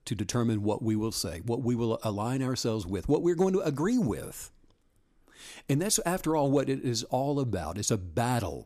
to determine what we will say what we will align ourselves with what we're going to agree with and that's after all what it is all about it's a battle